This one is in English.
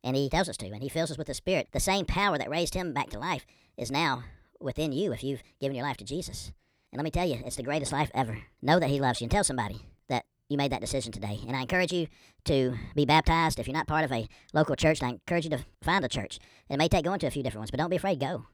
and he tells us to and he fills us with the Spirit. The same power that raised him back to life is now within you if you've given your life to Jesus. And let me tell you, it's the greatest life ever. Know that he loves you and tell somebody that you made that decision today. And I encourage you to be baptized if you're not part of a Local church, and I encourage you to find a church, and it may take going to a few different ones, but don't be afraid, go,